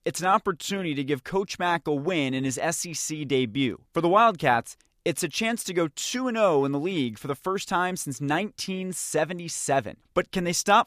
it's an opportunity to give coach mack a win in his sec debut. for the wildcats, it's a chance to go 2-0 in the league for the first time since 1977. but can they stop